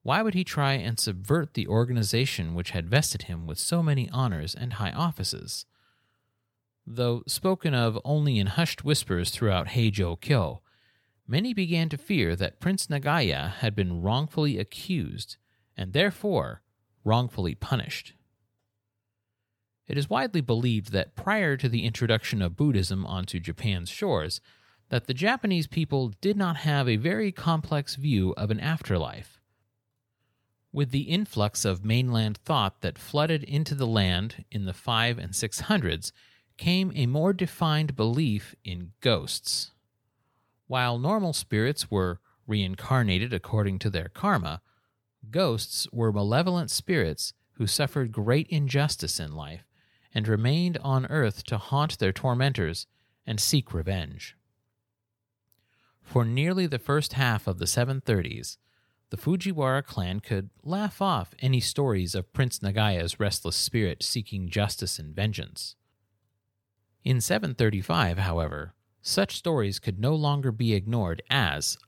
Why would he try and subvert the organization which had vested him with so many honors and high offices? Though spoken of only in hushed whispers throughout Heijo-kyo, many began to fear that Prince Nagaya had been wrongfully accused and therefore wrongfully punished. It is widely believed that prior to the introduction of Buddhism onto Japan's shores, that the Japanese people did not have a very complex view of an afterlife. With the influx of mainland thought that flooded into the land in the 5 and 600s came a more defined belief in ghosts. While normal spirits were reincarnated according to their karma, ghosts were malevolent spirits who suffered great injustice in life and remained on earth to haunt their tormentors and seek revenge. For nearly the first half of the 730s, the Fujiwara clan could laugh off any stories of Prince Nagaya's restless spirit seeking justice and vengeance. In 735, however, such stories could no longer be ignored as,